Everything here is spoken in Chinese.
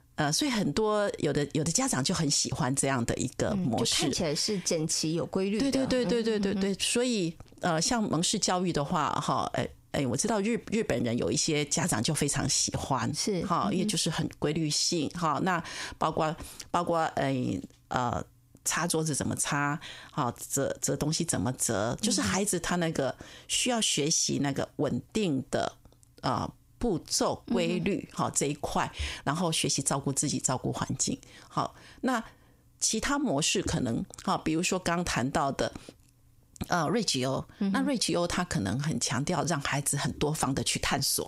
呃，所以很多有的有的家长就很喜欢这样的一个模式，嗯、看起来是整齐有规律。对对对对对对对，嗯嗯嗯嗯所以呃，像蒙氏教育的话，哈、哦，哎、欸、哎、欸，我知道日日本人有一些家长就非常喜欢，是哈、哦，因为就是很规律性哈、嗯嗯哦。那包括包括哎、欸、呃，擦桌子怎么擦，好折折东西怎么折，就是孩子他那个需要学习那个稳定的啊。嗯呃步骤规律好、哦、这一块、嗯，然后学习照顾自己，照顾环境。好、哦，那其他模式可能好、哦、比如说刚,刚谈到的，呃，瑞吉欧，那瑞吉欧他可能很强调让孩子很多方的去探索，